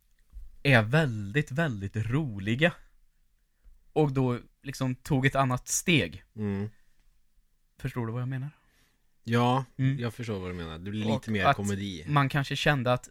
uh, är väldigt, väldigt roliga Och då liksom tog ett annat steg mm. Förstår du vad jag menar? Ja, mm. jag förstår vad du menar. Det blir Och lite mer komedi. man kanske kände att